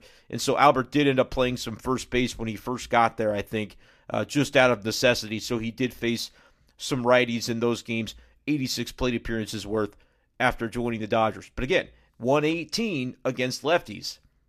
And so Albert did end up playing some first base when he first got there, I think, uh, just out of necessity. So he did face some righties in those games, 86 plate appearances worth after joining the Dodgers. But again, 118 against lefties.